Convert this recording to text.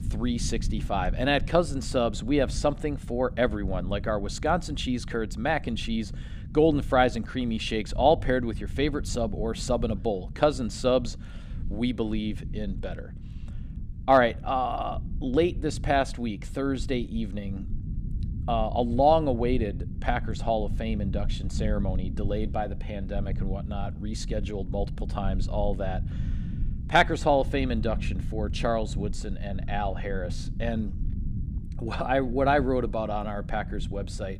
And at Cousin Subs, we have something for everyone, like our Wisconsin cheese curds, mac and cheese, golden fries, and creamy shakes, all paired with your favorite sub or sub in a bowl. Cousin Subs, we believe in better. All right. Uh, late this past week, Thursday evening. Uh, a long-awaited Packers Hall of Fame induction ceremony, delayed by the pandemic and whatnot, rescheduled multiple times. All that Packers Hall of Fame induction for Charles Woodson and Al Harris, and what I what I wrote about on our Packers